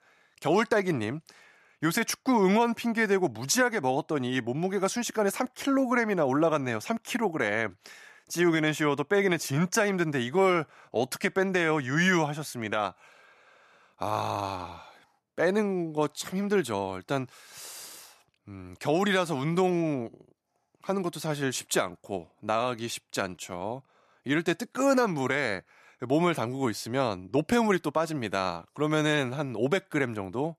겨울딸기님, 요새 축구 응원 핑계대고 무지하게 먹었더니 몸무게가 순식간에 3kg이나 올라갔네요. 3kg. 찌우기는 쉬워도 빼기는 진짜 힘든데 이걸 어떻게 뺀대요? 유유하셨습니다. 아, 빼는 거참 힘들죠. 일단, 음, 겨울이라서 운동, 하는 것도 사실 쉽지 않고 나가기 쉽지 않죠. 이럴 때 뜨끈한 물에 몸을 담그고 있으면 노폐물이 또 빠집니다. 그러면은 한 500g 정도,